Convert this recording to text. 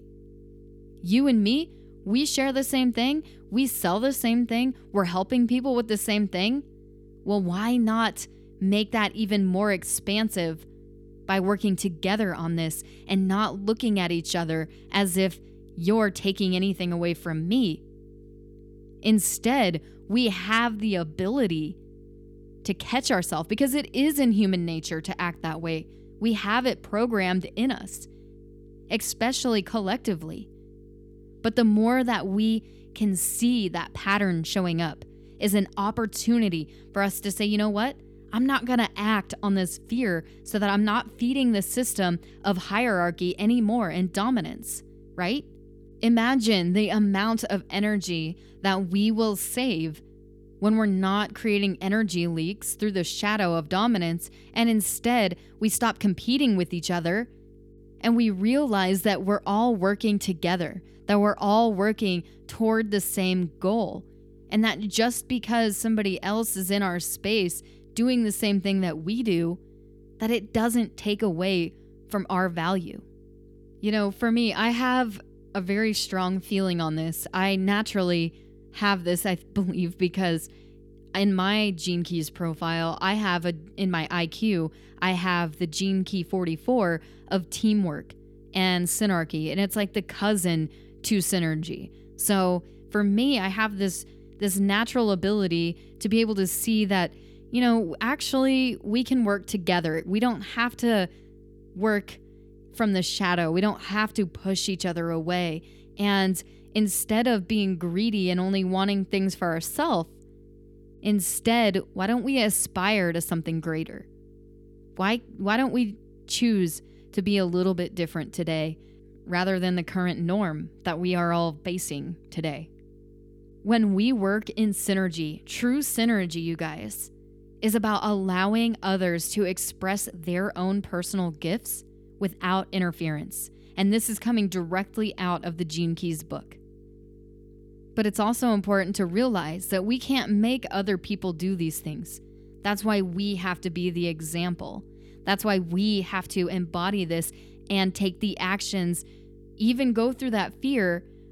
you and me, we share the same thing. We sell the same thing. We're helping people with the same thing. Well, why not make that even more expansive by working together on this and not looking at each other as if you're taking anything away from me? Instead, we have the ability to catch ourselves because it is in human nature to act that way. We have it programmed in us, especially collectively. But the more that we can see that pattern showing up is an opportunity for us to say, you know what? I'm not going to act on this fear so that I'm not feeding the system of hierarchy anymore and dominance, right? Imagine the amount of energy that we will save when we're not creating energy leaks through the shadow of dominance and instead we stop competing with each other and we realize that we're all working together that we're all working toward the same goal and that just because somebody else is in our space doing the same thing that we do that it doesn't take away from our value you know for me i have a very strong feeling on this i naturally have this i believe because in my gene key's profile i have a in my iq i have the gene key 44 of teamwork and synarchy and it's like the cousin to synergy. So, for me, I have this this natural ability to be able to see that, you know, actually we can work together. We don't have to work from the shadow. We don't have to push each other away. And instead of being greedy and only wanting things for ourselves, instead, why don't we aspire to something greater? Why why don't we choose to be a little bit different today? Rather than the current norm that we are all facing today. When we work in synergy, true synergy, you guys, is about allowing others to express their own personal gifts without interference. And this is coming directly out of the Gene Keys book. But it's also important to realize that we can't make other people do these things. That's why we have to be the example, that's why we have to embody this. And take the actions, even go through that fear